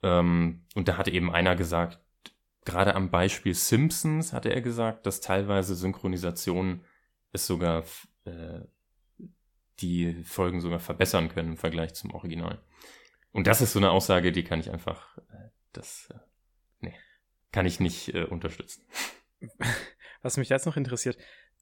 und da hatte eben einer gesagt, Gerade am Beispiel Simpsons hatte er gesagt, dass teilweise Synchronisationen es sogar äh, die Folgen sogar verbessern können im Vergleich zum Original. Und das ist so eine Aussage, die kann ich einfach äh, das äh, kann ich nicht äh, unterstützen. Was mich jetzt noch interessiert,